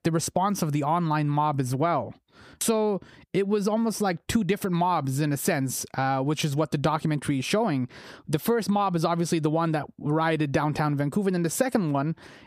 the response of the online mob as well. So. It was almost like two different mobs in a sense, uh, which is what the documentary is showing. The first mob is obviously the one that rioted downtown Vancouver, and then the second one